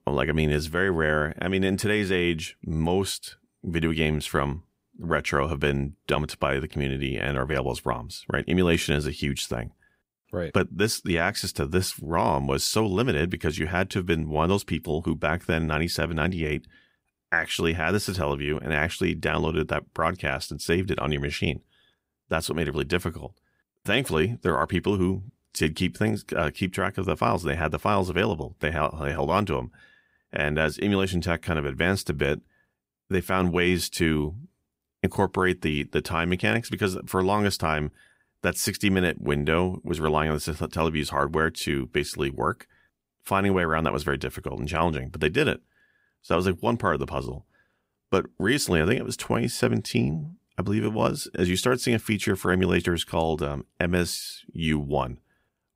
um, like, I mean, is very rare. I mean, in today's age, most video games from retro have been dumped by the community and are available as roms right emulation is a huge thing right but this the access to this rom was so limited because you had to have been one of those people who back then 97 98 actually had this to tell of you and actually downloaded that broadcast and saved it on your machine that's what made it really difficult thankfully there are people who did keep things uh, keep track of the files they had the files available they, ha- they held on to them and as emulation tech kind of advanced a bit they found ways to Incorporate the the time mechanics because for the longest time, that sixty minute window was relying on the televiews hardware to basically work. Finding a way around that was very difficult and challenging, but they did it. So that was like one part of the puzzle. But recently, I think it was twenty seventeen. I believe it was as you start seeing a feature for emulators called um, MSU One,